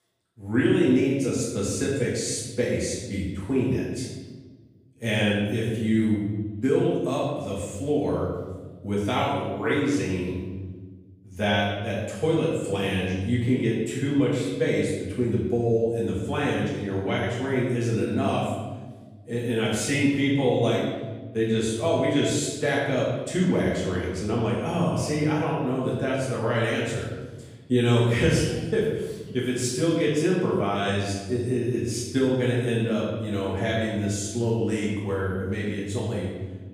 really needs a specific space between it and if you build up the floor without raising that that toilet flange you can get too much space between the bowl and the flange and your wax ring isn't enough and i've seen people like they just oh we just stack up two wax rings and i'm like oh see i don't know that that's the right answer you know because if, if it still gets improvised it, it's still going to end up you know having this slow leak where maybe it's only